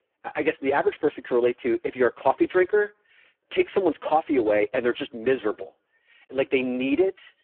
I guess the average person can relate to if you're a coffee drinker take someone's coffee away and they're just miserable. Like they need it